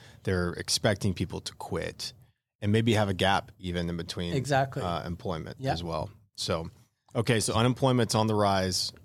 they're expecting people to quit and maybe have a gap even in between. Exactly uh, employment yeah. as well. So okay, so unemployment's on the rise.